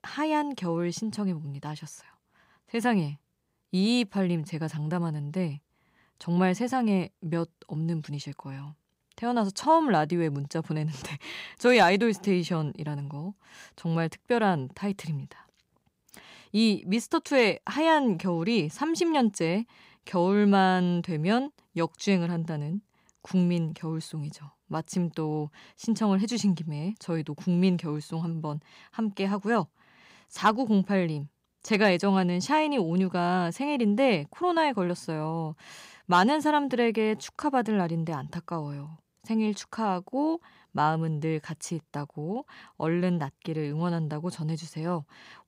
하얀 겨울 신청해봅니다 하셨어요. 세상에 2228님 제가 장담하는데 정말 세상에 몇 없는 분이실 거예요. 태어나서 처음 라디오에 문자 보내는데 저희 아이돌 스테이션이라는 거 정말 특별한 타이틀입니다. 이 미스터투의 하얀 겨울이 30년째 겨울만 되면 역주행을 한다는 국민 겨울송이죠. 마침 또 신청을 해 주신 김에 저희도 국민 겨울송 한번 함께 하고요. 4908님. 제가 애정하는 샤이니 온유가 생일인데 코로나에 걸렸어요. 많은 사람들에게 축하받을 날인데 안타까워요. 생일 축하하고 마음은 늘 같이 있다고 얼른 낫기를 응원한다고 전해주세요.